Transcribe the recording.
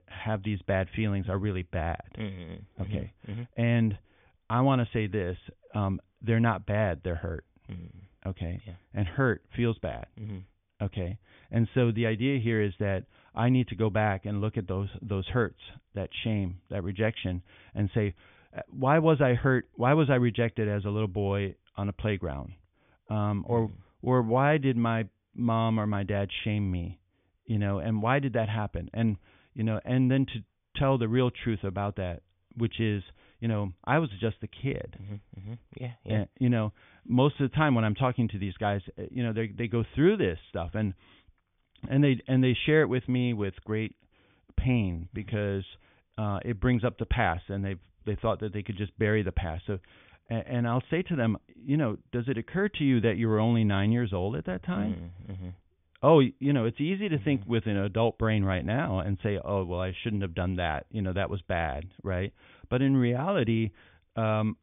have these bad feelings are really bad mm-hmm, okay mm-hmm. and I want to say this: um, They're not bad. They're hurt, mm-hmm. okay? Yeah. And hurt feels bad, mm-hmm. okay? And so the idea here is that I need to go back and look at those those hurts, that shame, that rejection, and say, Why was I hurt? Why was I rejected as a little boy on a playground? Um, mm-hmm. Or or why did my mom or my dad shame me? You know, and why did that happen? And you know, and then to tell the real truth about that. Which is you know, I was just a kid,, mm-hmm, mm-hmm. yeah, yeah, and, you know, most of the time when I'm talking to these guys, you know they they go through this stuff and and they and they share it with me with great pain, because mm-hmm. uh it brings up the past, and they they thought that they could just bury the past, so and, and I'll say to them, you know, does it occur to you that you were only nine years old at that time, mm hmm Oh, you know, it's easy to think mm-hmm. with an adult brain right now and say, oh, well, I shouldn't have done that. You know, that was bad, right? But in reality, um,